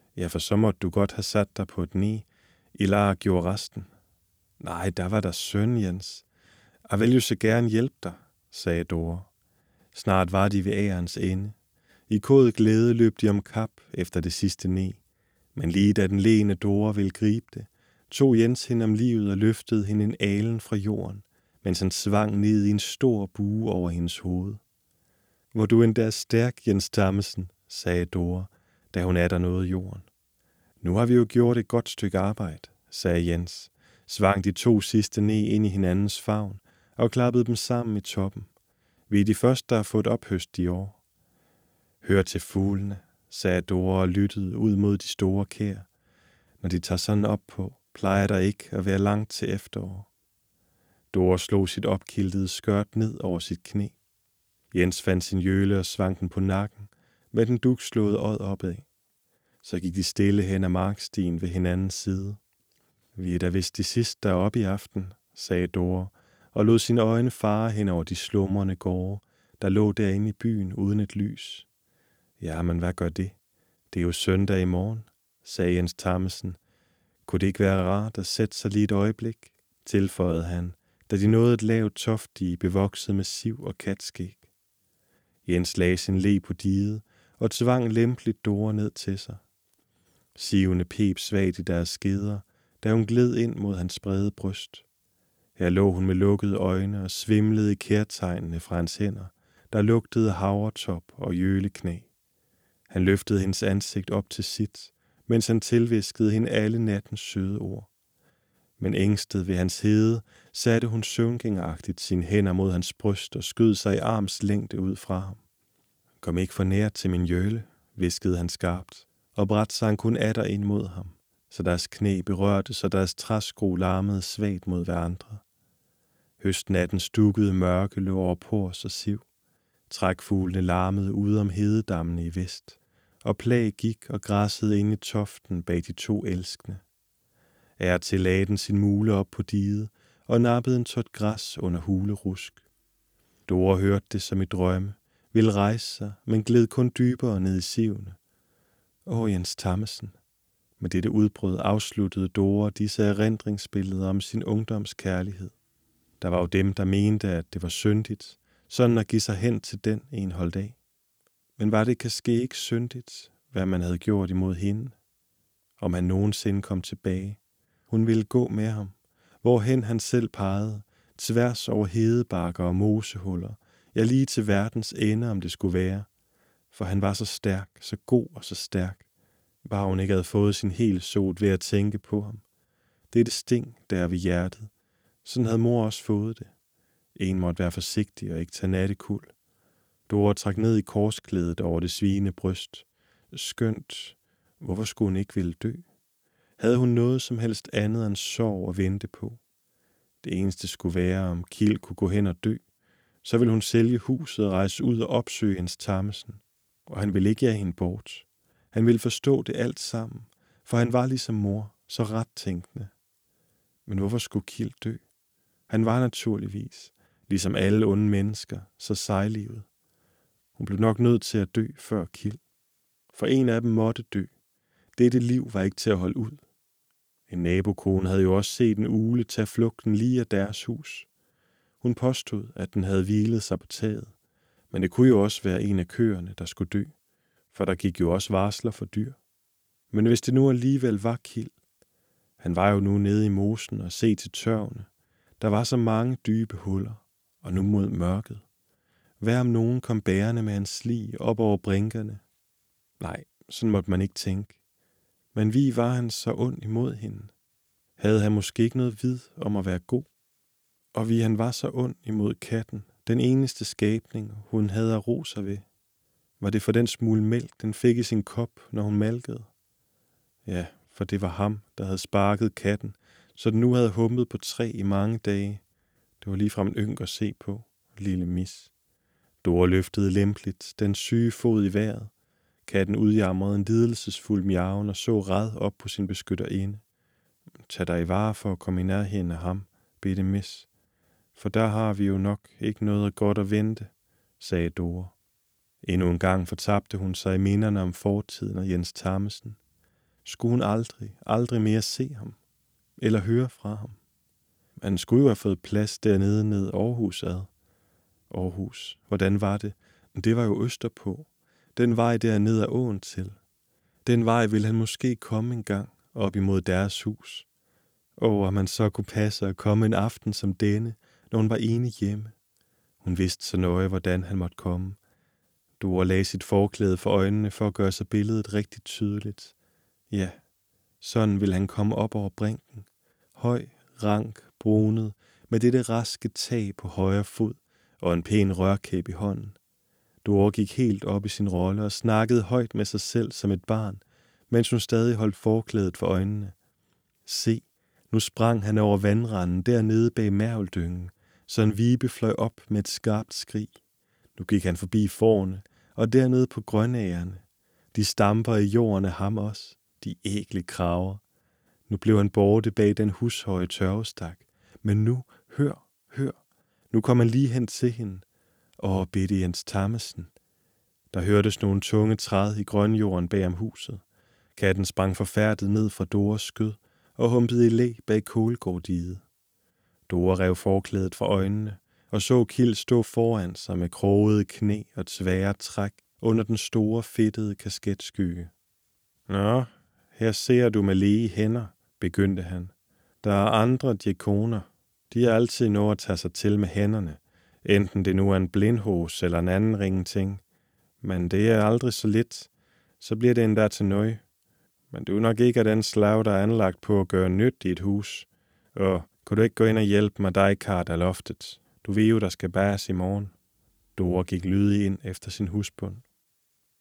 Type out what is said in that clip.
Ja, for så måtte du godt have sat dig på et ni. I lag gjorde resten. Nej, der var der søn, Jens. Jeg vil jo så gerne hjælpe dig, sagde Dore. Snart var de ved ærens ende. I kodet glæde løb de om kap efter det sidste ni. Men lige da den lene Dore ville gribe det, To Jens hende om livet og løftede hende en alen fra jorden, men han svang ned i en stor bue over hendes hoved. Hvor du endda stærk, Jens Dammesen, sagde Dora, da hun er der noget jorden. Nu har vi jo gjort et godt stykke arbejde, sagde Jens, svang de to sidste ned ind i hinandens favn og klappede dem sammen i toppen. Vi er de første, der har fået ophøst i år. Hør til fuglene, sagde Dora og lyttede ud mod de store kær. Når de tager sådan op på, plejer der ikke at være langt til efterår. Dora slog sit opkiltede skørt ned over sit knæ. Jens fandt sin jøle og svang den på nakken, med den duk slået øjet opad. Så gik de stille hen ad markstien ved hinandens side. Vi er da vist de sidste der op i aften, sagde Dora, og lod sine øjne fare hen over de slumrende gårde, der lå derinde i byen uden et lys. Jamen, hvad gør det? Det er jo søndag i morgen, sagde Jens Thamesen, kunne det ikke være rart at sætte sig lige et øjeblik? tilføjede han, da de nåede et lavt toftige, bevokset med siv og katskæg. Jens lagde sin le på diget og tvang lempligt dore ned til sig. Sivende peb svagt i deres skeder, da hun gled ind mod hans sprede bryst. Her lå hun med lukkede øjne og svimlede i kærtegnene fra hans hænder, der lugtede havertop og jøleknæ. Han løftede hendes ansigt op til sit, mens han tilviskede hende alle nattens søde ord. Men ængstet ved hans hede, satte hun søvngængagtigt sine hænder mod hans bryst og skød sig i arms længde ud fra ham. Kom ikke for nær til min jøle, viskede han skarpt, og bræt sig kun atter ind mod ham, så deres knæ berørte, så deres træsko larmede svagt mod hverandre. Høst natten stukkede mørke lå på så og siv. Trækfuglene larmede ude om hededammene i vest, og plag gik og græssede ind i toften bag de to elskende. Er til lagde den sin mule op på diget og nappede en tørt græs under hulerusk. Dora hørte det som i drømme, ville rejse sig, men gled kun dybere ned i sivene. Åh, Jens Tammesen. Med dette udbrud afsluttede Dora disse erindringsbilleder om sin ungdoms kærlighed. Der var jo dem, der mente, at det var syndigt, sådan at give sig hen til den en hold dag. Men var det kan ske ikke syndigt, hvad man havde gjort imod hende? Om han nogensinde kom tilbage, hun ville gå med ham, hvorhen han selv pegede, tværs over hedebakker og mosehuller, ja lige til verdens ende, om det skulle være. For han var så stærk, så god og så stærk, var hun ikke havde fået sin hel sot ved at tænke på ham. Det er det sting, der er ved hjertet. Sådan havde mor også fået det. En måtte være forsigtig og ikke tage nattekul. Du var trak ned i korsklædet over det svigende bryst. Skønt. Hvorfor skulle hun ikke ville dø? Havde hun noget som helst andet end sorg at vente på? Det eneste skulle være, om Kild kunne gå hen og dø. Så ville hun sælge huset og rejse ud og opsøge hendes tammesen. Og han ville ikke have hende bort. Han ville forstå det alt sammen, for han var ligesom mor, så rettænkende. Men hvorfor skulle Kild dø? Han var naturligvis, ligesom alle onde mennesker, så sejlivet. Hun blev nok nødt til at dø før Kild. For en af dem måtte dø. Dette liv var ikke til at holde ud. En nabokone havde jo også set en ule tage flugten lige af deres hus. Hun påstod, at den havde hvilet sig på taget. Men det kunne jo også være en af køerne, der skulle dø. For der gik jo også varsler for dyr. Men hvis det nu alligevel var Kild, han var jo nu nede i mosen og se til tørvene. Der var så mange dybe huller, og nu mod mørket. Hver om nogen kom bærende med en slie op over brinkerne. Nej, sådan måtte man ikke tænke. Men vi var han så ondt imod hende. Havde han måske ikke noget vid om at være god? Og vi han var så ondt imod katten, den eneste skabning, hun havde at sig ved. Var det for den smule mælk, den fik i sin kop, når hun malkede? Ja, for det var ham, der havde sparket katten, så den nu havde humpet på træ i mange dage. Det var lige ligefrem en yng at se på, lille mis. Dora løftede lempligt den syge fod i vejret. Katten udjamrede en lidelsesfuld miaven og så red op på sin beskytter ene. Tag dig i vare for at komme i nærheden af ham, bedte mis. For der har vi jo nok ikke noget at godt at vente, sagde Dora. Endnu en gang fortabte hun sig i minderne om fortiden og Jens Thamesen. Skulle hun aldrig, aldrig mere se ham? Eller høre fra ham? Man skulle jo have fået plads dernede ned Aarhus ad. Aarhus. Hvordan var det? Det var jo Østerpå. Den vej dernede af åen til. Den vej ville han måske komme en gang op imod deres hus. Og at man så kunne passe at komme en aften som denne, når hun var ene hjemme. Hun vidste så nøje, hvordan han måtte komme. Du og lagde sit forklæde for øjnene for at gøre sig billedet rigtig tydeligt. Ja, sådan ville han komme op over brinken. Høj, rank, brunet, med det raske tag på højre fod og en pæn rørkæb i hånden. Du gik helt op i sin rolle og snakkede højt med sig selv som et barn, mens hun stadig holdt forklædet for øjnene. Se, nu sprang han over vandranden dernede bag mærveldyngen, så en vibe fløj op med et skarpt skrig. Nu gik han forbi forne og dernede på grønægerne. De stamper i jorden ham også, de ægle kraver. Nu blev han borte bag den hushøje tørvestak, men nu hør, hør. Nu kom han lige hen til hende og beder i Der hørtes nogle tunge træde i grønjorden bag om huset. Katten sprang forfærdet ned fra Doras og humpede i læ bag kålgårdighed. Dora rev forklædet for øjnene og så Kild stå foran sig med kroget knæ og svære træk under den store, fedtede kasketskyge. Nå, her ser du med lige hænder, begyndte han. Der er andre diakoner. De er altid noget at tage sig til med hænderne, enten det nu er en blindhus eller en anden ringe ting. Men det er aldrig så lidt, så bliver det endda til nøje. Men du er nok ikke af den slag, der er anlagt på at gøre nyt i et hus. Og kunne du ikke gå ind og hjælpe mig dig, kart af loftet? Du ved jo, der skal bæres i morgen. Dora gik lydig ind efter sin husbund.